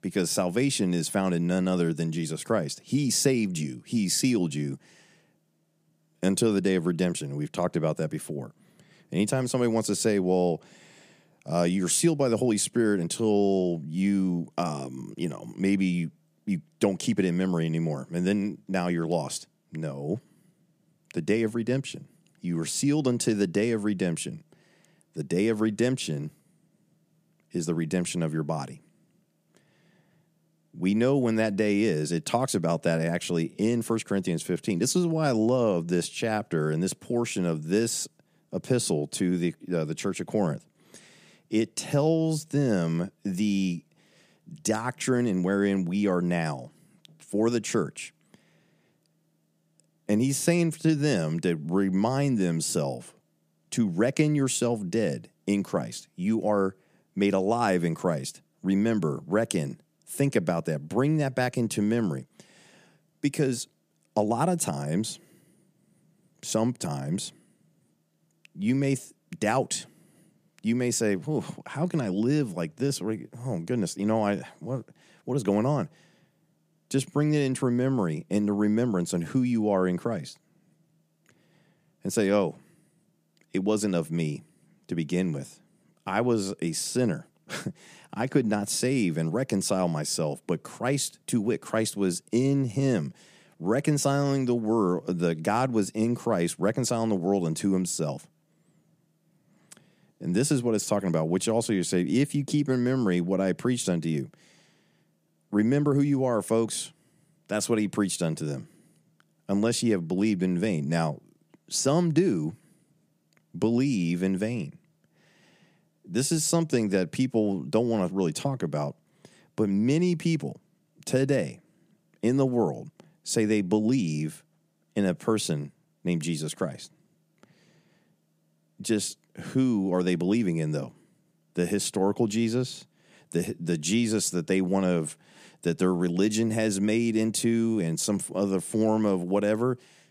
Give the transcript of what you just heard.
because salvation is found in none other than Jesus Christ. He saved you, He sealed you until the day of redemption. We've talked about that before. Anytime somebody wants to say, well, uh, you're sealed by the Holy Spirit until you, um, you know, maybe you, you don't keep it in memory anymore and then now you're lost. No, the day of redemption. You were sealed unto the day of redemption. The day of redemption is the redemption of your body. We know when that day is. It talks about that actually in 1 Corinthians 15. This is why I love this chapter and this portion of this epistle to the, uh, the church of Corinth. It tells them the doctrine and wherein we are now for the church. And he's saying to them to remind themselves to reckon yourself dead in Christ. You are made alive in Christ. Remember, reckon, think about that. Bring that back into memory, because a lot of times, sometimes you may th- doubt. You may say, "Oh, how can I live like this?" Oh goodness, you know, I what what is going on? Just bring it into memory and the remembrance on who you are in Christ. And say, Oh, it wasn't of me to begin with. I was a sinner. I could not save and reconcile myself, but Christ to wit, Christ was in him, reconciling the world, the God was in Christ, reconciling the world unto himself. And this is what it's talking about, which also you're saying, if you keep in memory what I preached unto you. Remember who you are folks. that's what he preached unto them, unless you have believed in vain. now some do believe in vain. This is something that people don't want to really talk about, but many people today in the world say they believe in a person named Jesus Christ. Just who are they believing in though the historical jesus the the Jesus that they want to have that their religion has made into and some other form of whatever